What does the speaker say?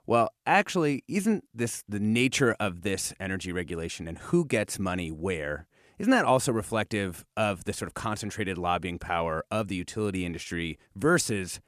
"Well, actually, isn't this the nature of this energy regulation and who gets money where? Isn't that also reflective of the sort of concentrated lobbying power of the utility industry versus